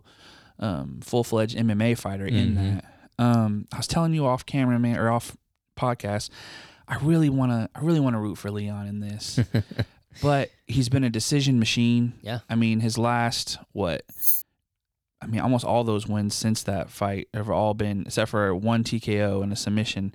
um, full fledged MMA fighter mm-hmm. in that. Um, I was telling you off camera, man, or off podcast. I really wanna, I really wanna root for Leon in this, but he's been a decision machine. Yeah, I mean, his last what? I mean, almost all those wins since that fight have all been, except for one TKO and a submission,